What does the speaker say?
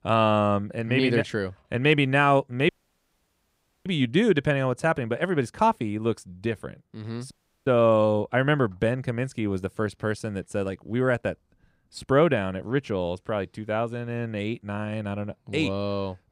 Um, and maybe they're na- true. And maybe now, maybe you do, depending on what's happening. But everybody's coffee looks different. Mm-hmm. So I remember Ben Kaminsky was the first person that said, "Like, we were at that spro down at Rituals, probably 2008, nine. I don't know. Eight. Whoa.